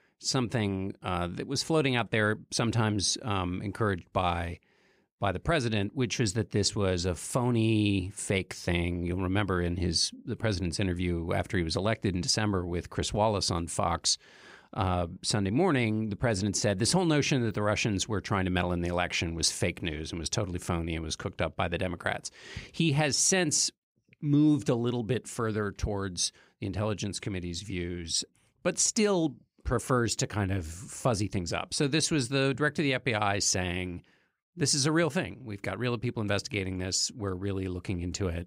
something uh, that was floating out there, sometimes um, encouraged by by the president, which was that this was a phony, fake thing. You'll remember in his the president's interview after he was elected in December with Chris Wallace on Fox. Uh, Sunday morning, the president said this whole notion that the Russians were trying to meddle in the election was fake news and was totally phony and was cooked up by the Democrats. He has since moved a little bit further towards the Intelligence Committee's views, but still prefers to kind of fuzzy things up. So this was the director of the FBI saying, This is a real thing. We've got real people investigating this. We're really looking into it.